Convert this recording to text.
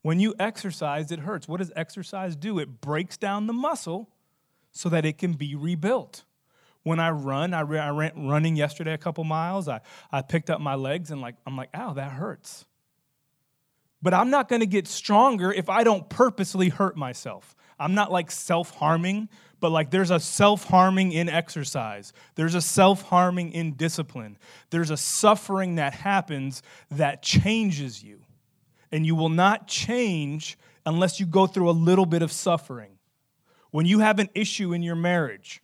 When you exercise, it hurts. What does exercise do? It breaks down the muscle so that it can be rebuilt. When I run, I, re- I ran running yesterday a couple miles. I-, I picked up my legs and like I'm like, ow, that hurts. But I'm not gonna get stronger if I don't purposely hurt myself. I'm not like self harming, but like there's a self harming in exercise. There's a self harming in discipline. There's a suffering that happens that changes you. And you will not change unless you go through a little bit of suffering. When you have an issue in your marriage,